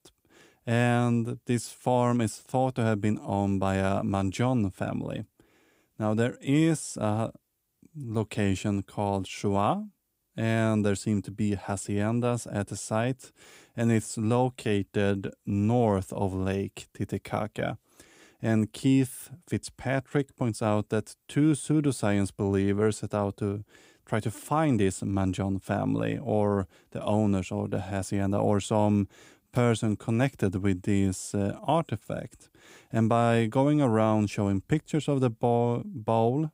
And this farm is thought to have been owned by a Manjon family. Now, there is a location called Shua, and there seem to be haciendas at the site, and it's located north of Lake Titicaca. And Keith Fitzpatrick points out that two pseudoscience believers set out to try to find this Manjon family, or the owners of the hacienda, or some. Person connected with this uh, artifact. And by going around showing pictures of the bo- bowl,